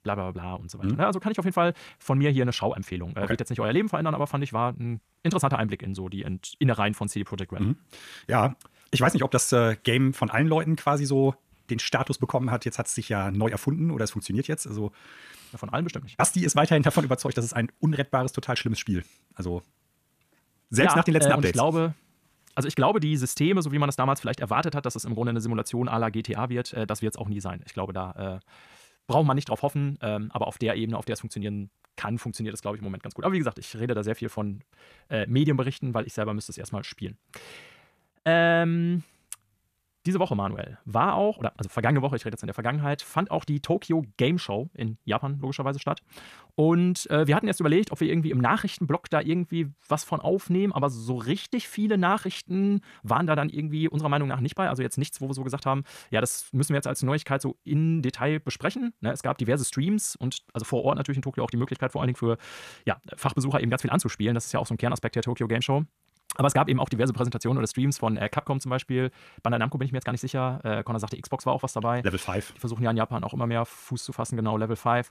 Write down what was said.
bla bla bla und so weiter. Mhm. Ja, also kann ich auf jeden Fall von mir hier eine Schauempfehlung. Äh, okay. Wird jetzt nicht euer Leben verändern, aber fand ich, war ein interessanter Einblick in so die Ent- Innereien von CD Projekt Red. Mhm. Ja. Ich weiß nicht, ob das äh, Game von allen Leuten quasi so den Status bekommen hat, jetzt hat es sich ja neu erfunden oder es funktioniert jetzt. Also ja, von allen bestimmt nicht. Basti ist weiterhin davon überzeugt, dass es ein unrettbares, total schlimmes Spiel. Also, selbst ja, nach den letzten äh, Updates. Und ich glaube, also ich glaube, die Systeme, so wie man es damals vielleicht erwartet hat, dass es im Grunde eine Simulation ala la GTA wird, äh, das wird es auch nie sein. Ich glaube, da äh, Braucht man nicht drauf hoffen, ähm, aber auf der Ebene, auf der es funktionieren kann, funktioniert es, glaube ich, im Moment ganz gut. Aber wie gesagt, ich rede da sehr viel von äh, Medienberichten, weil ich selber müsste es erstmal spielen. Ähm, diese Woche, Manuel, war auch, oder also vergangene Woche, ich rede jetzt in der Vergangenheit, fand auch die Tokyo Game Show in Japan logischerweise statt. Und äh, wir hatten erst überlegt, ob wir irgendwie im Nachrichtenblock da irgendwie was von aufnehmen, aber so richtig viele Nachrichten waren da dann irgendwie unserer Meinung nach nicht bei. Also jetzt nichts, wo wir so gesagt haben, ja, das müssen wir jetzt als Neuigkeit so in Detail besprechen. Ne, es gab diverse Streams und also vor Ort natürlich in Tokio auch die Möglichkeit vor allen Dingen für ja, Fachbesucher eben ganz viel anzuspielen. Das ist ja auch so ein Kernaspekt der Tokyo Game Show. Aber es gab eben auch diverse Präsentationen oder Streams von äh, Capcom zum Beispiel. Bandai Namco bin ich mir jetzt gar nicht sicher. Äh, Connor sagte, Xbox war auch was dabei. Level 5. Die versuchen ja in Japan auch immer mehr Fuß zu fassen. Genau, Level 5.